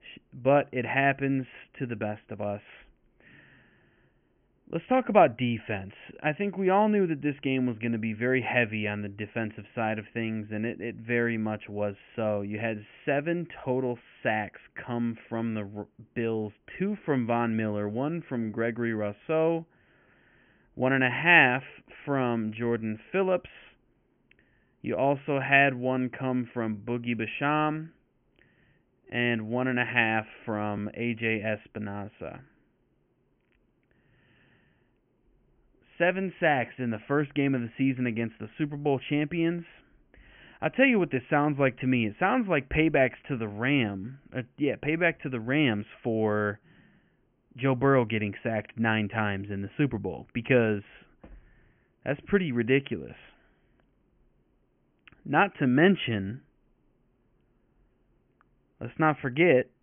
But it happens to the best of us. Let's talk about defense. I think we all knew that this game was going to be very heavy on the defensive side of things. And it, it very much was so. You had seven total sacks come from the Bills. Two from Von Miller. One from Gregory Rousseau. One and a half from Jordan Phillips. You also had one come from Boogie Basham, and one and a half from A.J. Espinosa. Seven sacks in the first game of the season against the Super Bowl champions. I tell you what this sounds like to me. It sounds like paybacks to the Ram. Yeah, payback to the Rams for. Joe Burrow getting sacked nine times in the Super Bowl because that's pretty ridiculous. Not to mention, let's not forget,